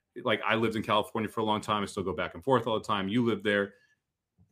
Like, I lived in California for a long time. I still go back and forth all the time. You live there.